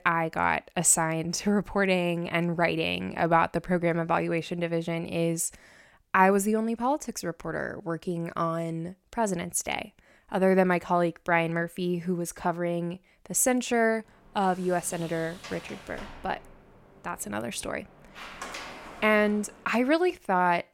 I got assigned to reporting and writing about the Program Evaluation Division is I was the only politics reporter working on President's Day. Other than my colleague Brian Murphy, who was covering the censure of US Senator Richard Burr, but that's another story. And I really thought